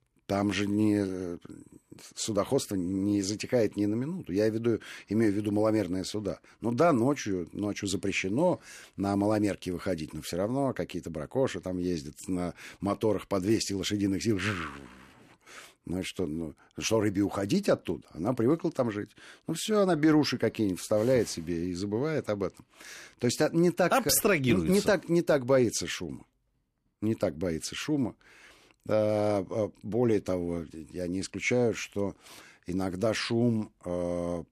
Там же не, судоходство не затекает ни на минуту. Я веду, имею в виду маломерные суда. Ну но да, ночью, ночью запрещено на маломерке выходить, но все равно какие-то бракоши там ездят на моторах по 200 лошадиных сил. Ну и что, ну, что Рыбе уходить оттуда? Она привыкла там жить. Ну все, она беруши какие-нибудь вставляет себе и забывает об этом. То есть она не, не, не так Не так боится шума не так боится шума. Более того, я не исключаю, что иногда шум